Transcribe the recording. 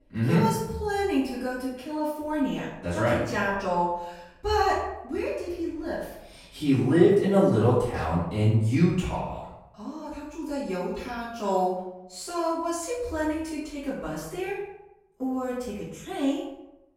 mm-hmm. he was planning to go to California. That's to right. zhou, But where did he live? He lived in a little town in Utah. Oh, 他住在猶他州. So was he planning to take a bus there, or take a train,